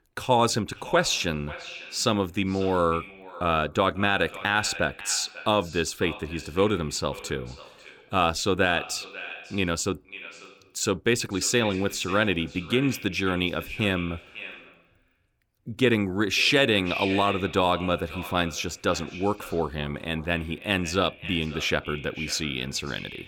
cause him to question some of the more uh, dogmatic aspects of this faith that he's devoted himself to. Uh, so that you know, so. So basically, sailing with Serenity begins the journey of him getting re- shedding a lot of the dogma that he finds just doesn't work for him, and then he ends up being the shepherd that we see in Serenity.